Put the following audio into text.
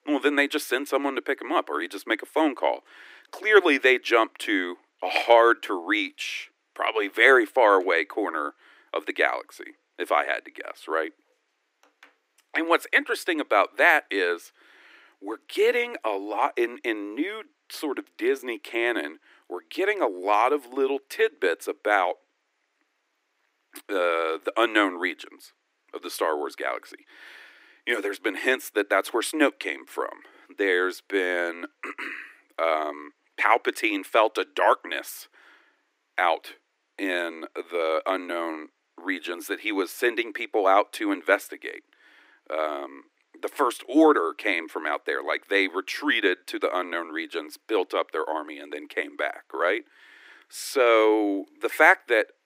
well then they just send someone to pick him up or he just make a phone call clearly they jump to a hard to reach probably very far away corner of the galaxy if i had to guess right. and what's interesting about that is we're getting a lot in in new sort of disney canon we're getting a lot of little tidbits about uh the unknown regions of the star wars galaxy. You know, there's been hints that that's where Snoke came from. There's been. um, Palpatine felt a darkness out in the unknown regions that he was sending people out to investigate. Um, the first order came from out there. Like they retreated to the unknown regions, built up their army, and then came back, right? So the fact that